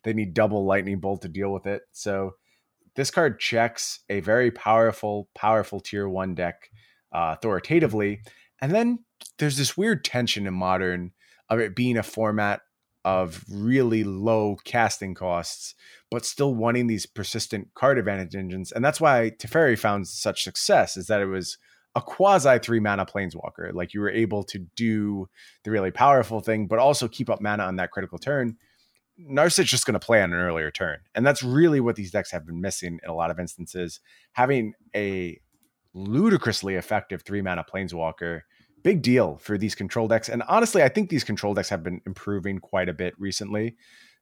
They need double lightning bolt to deal with it. So, this card checks a very powerful, powerful tier one deck uh, authoritatively. And then there's this weird tension in modern of it being a format. Of really low casting costs, but still wanting these persistent card advantage engines. And that's why Teferi found such success, is that it was a quasi-three mana planeswalker. Like you were able to do the really powerful thing, but also keep up mana on that critical turn. is just gonna play on an earlier turn. And that's really what these decks have been missing in a lot of instances. Having a ludicrously effective three-mana planeswalker. Big deal for these control decks. And honestly, I think these control decks have been improving quite a bit recently.